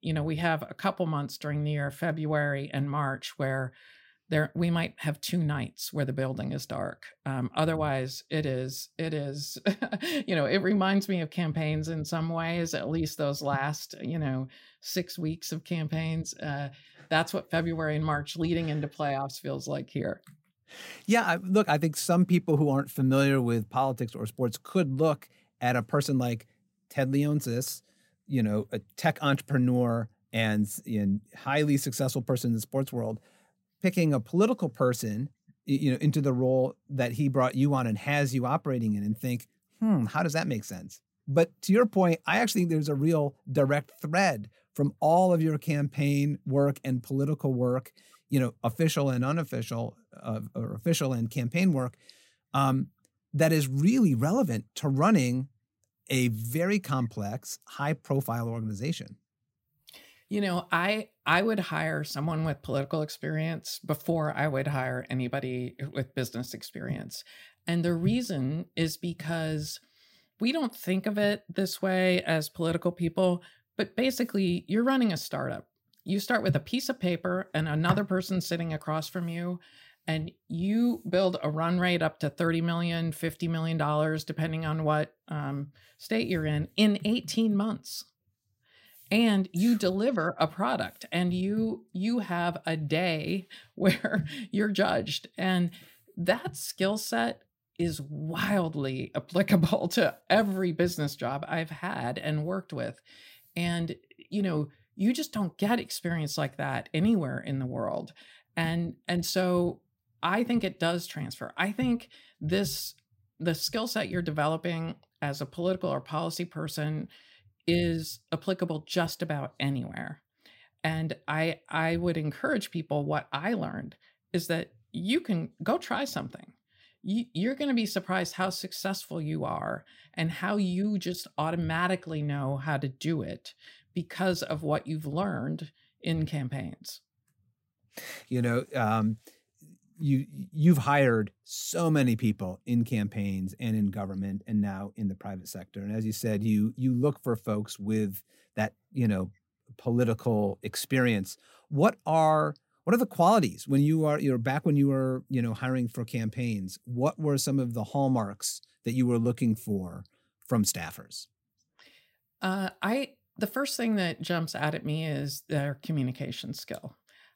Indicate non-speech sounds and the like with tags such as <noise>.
You know, we have a couple months during the year, February and March, where there we might have two nights where the building is dark. Um, otherwise, it is it is, <laughs> you know, it reminds me of campaigns in some ways. At least those last you know six weeks of campaigns. Uh, that's what February and March leading into playoffs feels like here. Yeah, I, look, I think some people who aren't familiar with politics or sports could look. At a person like Ted Leonsis, you know, a tech entrepreneur and, and highly successful person in the sports world, picking a political person, you know, into the role that he brought you on and has you operating in, and think, hmm, how does that make sense? But to your point, I actually think there's a real direct thread from all of your campaign work and political work, you know, official and unofficial, uh, or official and campaign work. Um, that is really relevant to running a very complex, high profile organization? You know, I, I would hire someone with political experience before I would hire anybody with business experience. And the reason is because we don't think of it this way as political people, but basically, you're running a startup. You start with a piece of paper and another person sitting across from you and you build a run rate up to $30 million, $50 million depending on what um, state you're in in 18 months and you deliver a product and you you have a day where you're judged and that skill set is wildly applicable to every business job i've had and worked with and you know you just don't get experience like that anywhere in the world and and so i think it does transfer i think this the skill set you're developing as a political or policy person is applicable just about anywhere and i i would encourage people what i learned is that you can go try something you you're going to be surprised how successful you are and how you just automatically know how to do it because of what you've learned in campaigns you know um- you You've hired so many people in campaigns and in government and now in the private sector, and as you said, you you look for folks with that you know political experience. what are what are the qualities when you are you're back when you were you know hiring for campaigns? What were some of the hallmarks that you were looking for from staffers? Uh, i The first thing that jumps out at me is their communication skill.